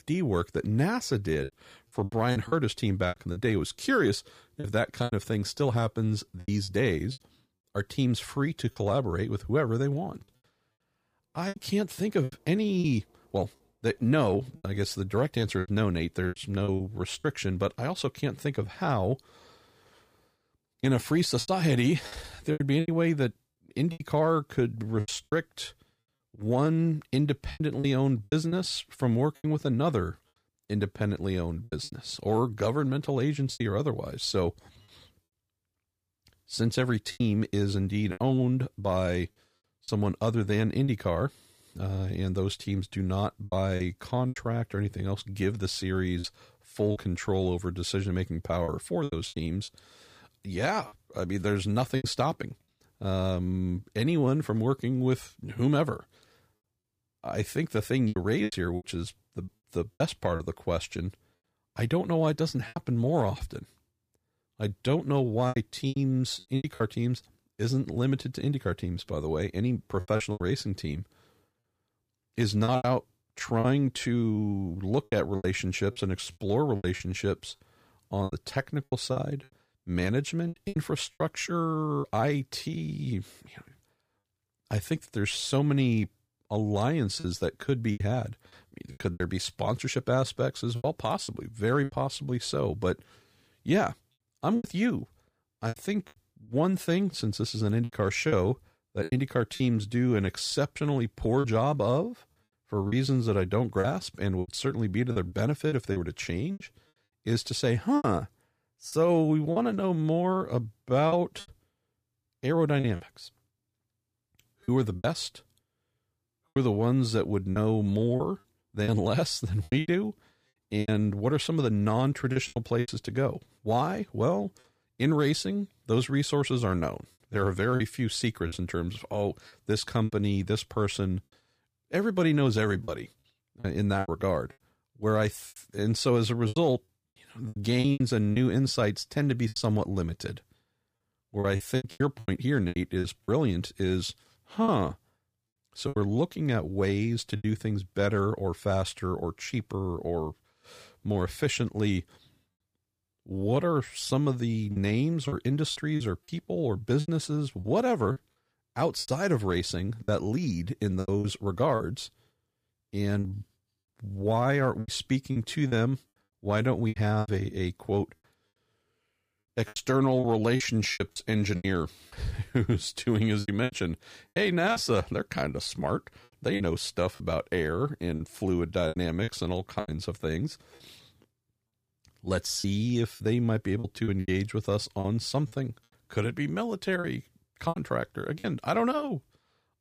work that NASA did for Brian Herter's team back in the day, I was curious if that kind of thing still happens these days. Are teams free to collaborate with whoever they want? I can't think of any well. That no, I guess the direct answer is no, Nate. There's no restriction. But I also can't think of how, in a free society, there would be any way that IndyCar could restrict one independently owned business from working with another independently owned business or governmental agency or otherwise. So, since every team is indeed owned by someone other than IndyCar. Uh, and those teams do not by contract or anything else give the series full control over decision-making power for those teams. Yeah, I mean there's nothing stopping um, anyone from working with whomever. I think the thing you raise here, which is the the best part of the question, I don't know why it doesn't happen more often. I don't know why teams, IndyCar teams, isn't limited to IndyCar teams. By the way, any professional racing team. Is not out trying to look at relationships and explore relationships on the technical side, management, infrastructure, IT. I think that there's so many alliances that could be had. I mean, could there be sponsorship aspects as well? Possibly, very possibly so. But yeah, I'm with you. I think one thing, since this is an IndyCar show, that IndyCar teams do an exceptionally poor job of. For reasons that I don't grasp and would certainly be to their benefit if they were to change, is to say, huh, so we want to know more about aerodynamics. Who are the best? Who are the ones that would know more than less than we do? And what are some of the non traditional places to go? Why? Well, in racing, those resources are known. There are very few secrets in terms of, oh, this company, this person, everybody knows everybody in that regard where i th- and so as a result you know, the gains and new insights tend to be somewhat limited where i think your point here nate is brilliant is huh so we're looking at ways to do things better or faster or cheaper or more efficiently what are some of the names or industries or people or businesses whatever Outside of racing, that lead in those regards. And why aren't we speaking to them? Why don't we have a, a quote, external relationships engineer who's doing as you mentioned? Hey, NASA, they're kind of smart. They know stuff about air and fluid dynamics and all kinds of things. Let's see if they might be able to engage with us on something. Could it be military? Contractor again. I don't know.